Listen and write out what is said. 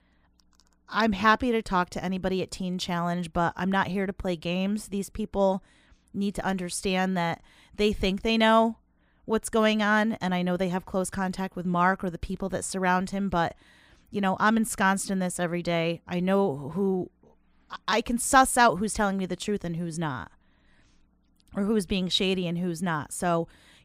I'm happy to talk to anybody at Teen Challenge, but I'm not here to play games. These people need to understand that they think they know What's going on? And I know they have close contact with Mark or the people that surround him, but you know, I'm ensconced in this every day. I know who I can suss out who's telling me the truth and who's not, or who's being shady and who's not. So,